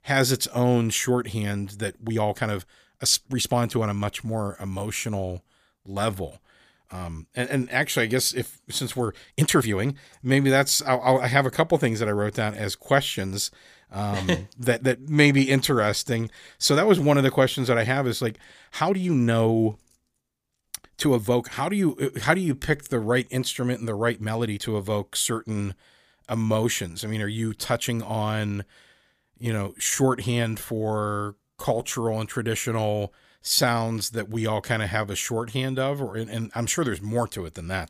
has its own shorthand that we all kind of respond to on a much more emotional level. Um, and, and actually I guess if since we're interviewing, maybe that's'll I'll, I have a couple things that I wrote down as questions um, that that may be interesting. So that was one of the questions that I have is like how do you know to evoke how do you how do you pick the right instrument and the right melody to evoke certain, emotions i mean are you touching on you know shorthand for cultural and traditional sounds that we all kind of have a shorthand of or and, and i'm sure there's more to it than